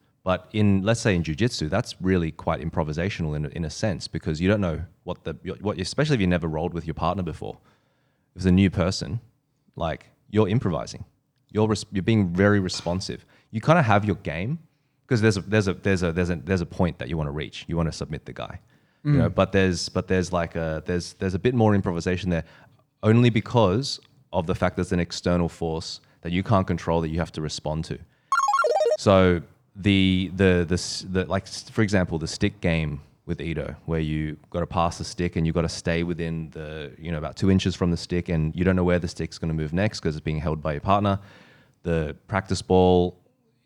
but in let's say in jiu jitsu that's really quite improvisational in a, in a sense because you don't know what the what especially if you never rolled with your partner before If it's a new person like you're improvising you're res- you're being very responsive you kind of have your game because there's, there's, there's a there's a there's a there's a point that you want to reach you want to submit the guy you know, but there's but there's like a there's there's a bit more improvisation there, only because of the fact that it's an external force that you can't control that you have to respond to. So the the the, the like for example the stick game with Edo where you have got to pass the stick and you have got to stay within the you know about two inches from the stick and you don't know where the stick's going to move next because it's being held by your partner, the practice ball,